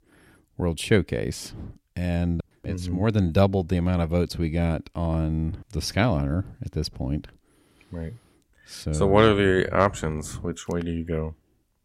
World Showcase. And it's mm-hmm. more than doubled the amount of votes we got on the Skyliner at this point. Right. So So what are the options? Which way do you go?